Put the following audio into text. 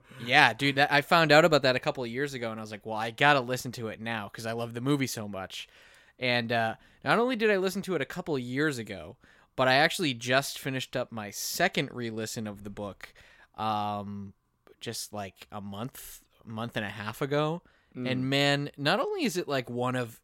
yeah, dude, that, I found out about that a couple of years ago, and I was like, well, I got to listen to it now because I love the movie so much. And uh, not only did I listen to it a couple of years ago, but I actually just finished up my second re listen of the book um just like a month month and a half ago mm. and man not only is it like one of